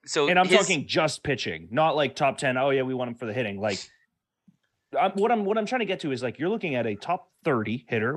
So, and I'm his... talking just pitching, not like top ten. Oh yeah, we want him for the hitting. Like, I'm, what I'm what I'm trying to get to is like you're looking at a top thirty hitter,